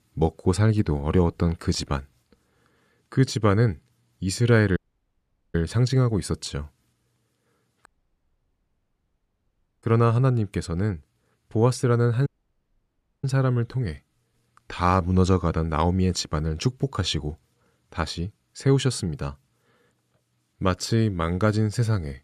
먹고 살기도 어려웠던 그 집안. 그 집안은 이스라엘을 상징하고 있었죠. 그러나 하나님께서는 보아스라는 한 사람을 통해 다 무너져 가던 나오미의 집안을 축복하시고 다시 세우셨습니다. 마치 망가진 세상에.